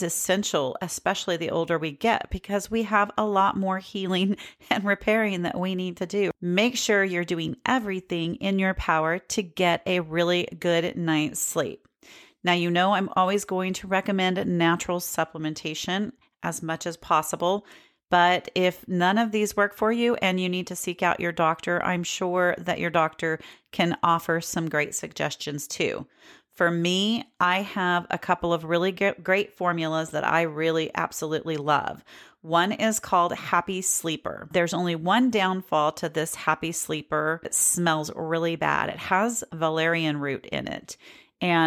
essential, especially the older we get, because we have a lot more healing and repairing that we need to do. Make sure you're doing everything in your power to get a really good night's sleep. Now, you know, I'm always going to recommend natural supplementation as much as possible. But if none of these work for you and you need to seek out your doctor, I'm sure that your doctor can offer some great suggestions too. For me, I have a couple of really great formulas that I really absolutely love. One is called Happy Sleeper. There's only one downfall to this Happy Sleeper, it smells really bad. It has valerian root in it.